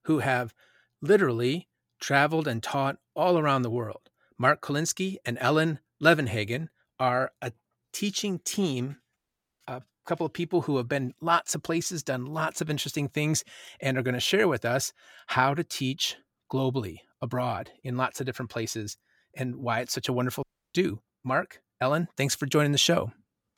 who have literally traveled and taught all around the world. Mark Kolinsky and Ellen Levenhagen are a teaching team, a couple of people who have been lots of places, done lots of interesting things, and are going to share with us how to teach globally, abroad, in lots of different places, and why it's such a wonderful do. Mark, Ellen, thanks for joining the show.